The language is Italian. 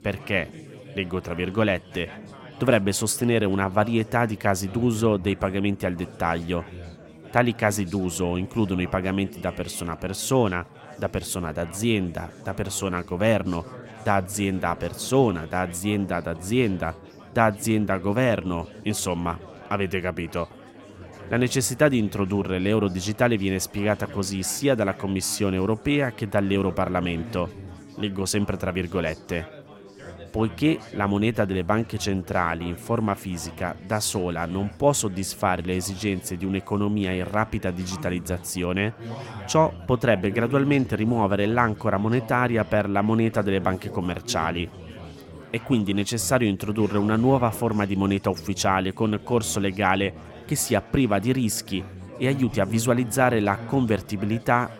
perché, leggo tra virgolette, dovrebbe sostenere una varietà di casi d'uso dei pagamenti al dettaglio. Tali casi d'uso includono i pagamenti da persona a persona, da persona ad azienda, da persona a governo, da azienda a persona, da azienda ad azienda, da azienda a governo, insomma, avete capito. La necessità di introdurre l'euro digitale viene spiegata così sia dalla Commissione europea che dall'Europarlamento. Leggo sempre tra virgolette: Poiché la moneta delle banche centrali in forma fisica da sola non può soddisfare le esigenze di un'economia in rapida digitalizzazione. Ciò potrebbe gradualmente rimuovere l'ancora monetaria per la moneta delle banche commerciali. È quindi necessario introdurre una nuova forma di moneta ufficiale con corso legale che sia priva di rischi e aiuti a visualizzare la convertibilità